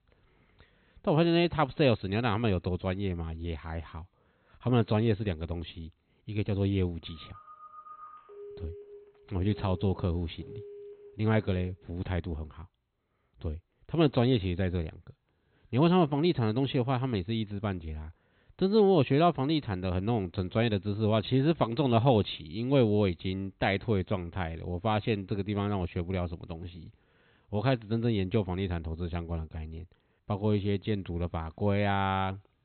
。但我发现那些 top sales，你讲他们有多专业吗？也还好，他们的专业是两个东西，一个叫做业务技巧，对我去操作客户心理；另外一个嘞，服务态度很好。对，他们的专业其实在这两个。你问他们房地产的东西的话，他们也是一知半解啦。真正我有学到房地产的很那种很专业的知识的话，其实房重的后期，因为我已经带退状态了，我发现这个地方让我学不了什么东西。我开始真正研究房地产投资相关的概念。包括一些建筑的法规啊